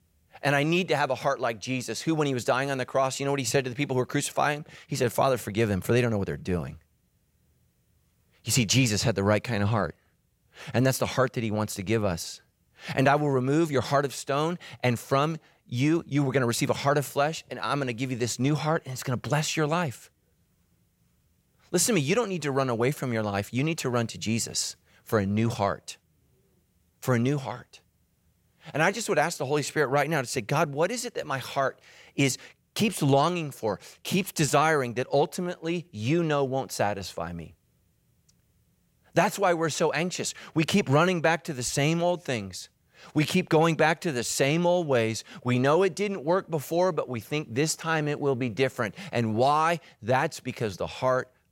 and i need to have a heart like jesus who when he was dying on the cross you know what he said to the people who were crucifying him he said father forgive them for they don't know what they're doing you see jesus had the right kind of heart and that's the heart that he wants to give us and i will remove your heart of stone and from you you were going to receive a heart of flesh and i'm going to give you this new heart and it's going to bless your life listen to me you don't need to run away from your life you need to run to jesus for a new heart for a new heart and I just would ask the Holy Spirit right now to say God, what is it that my heart is keeps longing for, keeps desiring that ultimately you know won't satisfy me? That's why we're so anxious. We keep running back to the same old things. We keep going back to the same old ways. We know it didn't work before, but we think this time it will be different. And why? That's because the heart